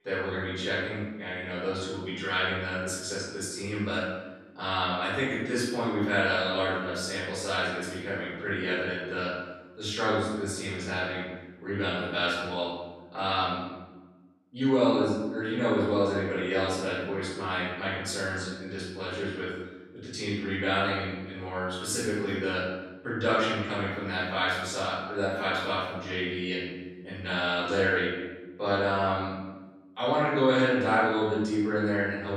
that we're gonna be checking. You know, you know, those two will be driving the, the success of this team. But um I think at this point we've had a, a large enough sample size and it's becoming pretty evident the the struggles that this team is having rebounding the basketball. Um you well as or you know as well as anybody else that I have voiced my my concerns and, and displeasures with with the teams rebounding and and more specifically the production coming from that five spot or that five spot from J V and and uh, Larry. But um, I wanted to go ahead and dive a little bit deeper in there and, and